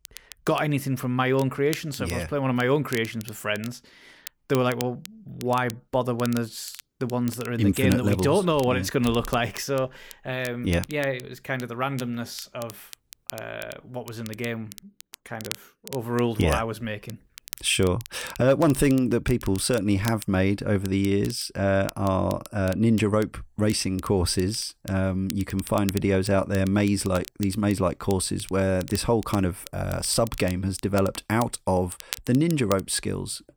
got anything from my own creations so yeah. if i was playing one of my own creations with friends they were like, well, why bother when there's the ones that are in Infinite the game that levels. we don't know what yeah. it's going to look like? So, um, yeah. yeah, it was kind of the randomness of uh, what was in the game kind of overruled yeah. what I was making. Sure. Uh, one thing that people certainly have made over the years uh, are uh, ninja rope racing courses. Um, you can find videos out there, maze like, these maze like courses where this whole kind of uh, sub game has developed out of the ninja rope skills